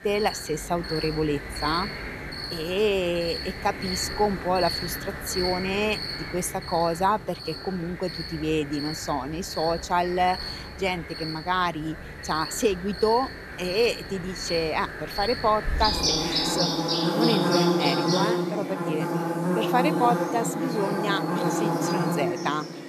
la stessa autorevolezza e, e capisco un po' la frustrazione di questa cosa perché comunque tu ti vedi, non so, nei social gente che magari ha seguito e ti dice: ah, per fare podcast X non entro nel merito, eh? però per dire. Per fare podcast bisogna XYZ.